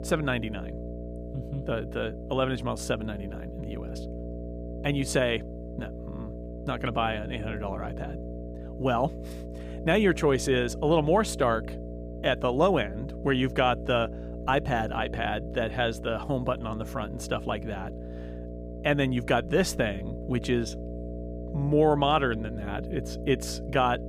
seven ninety nine, The the eleven inch miles seven ninety nine in the US. And you say, no hmm not going to buy an 800 dollar iPad. Well, now your choice is a little more stark at the low end where you've got the iPad iPad that has the home button on the front and stuff like that. And then you've got this thing which is more modern than that. It's it's got